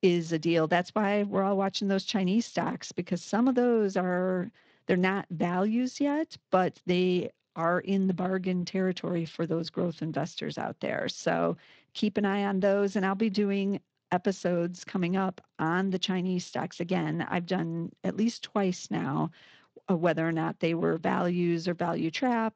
is a deal that's why we're all watching those chinese stocks because some of those are they're not values yet, but they are in the bargain territory for those growth investors out there. So keep an eye on those. And I'll be doing episodes coming up on the Chinese stocks again. I've done at least twice now, uh, whether or not they were values or value